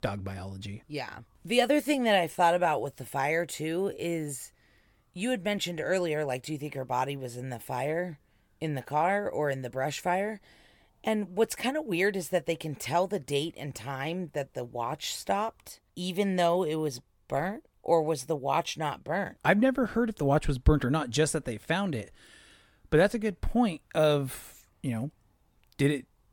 Dog biology. Yeah, the other thing that I thought about with the fire too is, you had mentioned earlier, like, do you think her body was in the fire, in the car, or in the brush fire? And what's kind of weird is that they can tell the date and time that the watch stopped, even though it was burnt, or was the watch not burnt? I've never heard if the watch was burnt or not. Just that they found it, but that's a good point. Of you know, did it